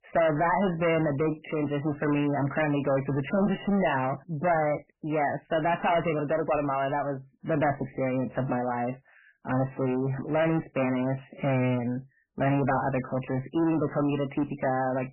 so that has been a big transition for me. I'm currently going through the transition now. But yes, yeah, so that's how I was able to go to Guatemala. That was the best experience of my life, honestly, learning Spanish and learning about other cultures, eating the comida tipica,